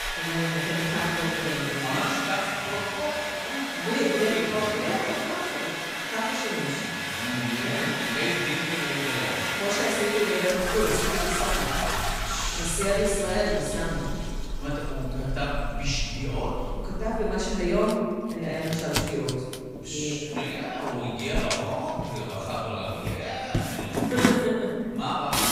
הנה אני נותן תא כבלים ברגליכם. ממש תא פוסטרוף כזה? כמו- בלי, בלי, בלי, בלי פוסטרוף. לא צריך. ו- תא השימוש. תאמיני לי, כן. ליה לי דין ולי דיין. כמו שעשיתי לבן אפלול, עשיתי בסמך. פש- פש- נשיא על ישראל בסמך. זאת אומרת, הוא כתב בשגיאות? הוא כתב במה שהיום היה נחשב שגיאות. פשפש והנה, הוא הגיע רחוק, רכב על אריה, נלחם. מה רע,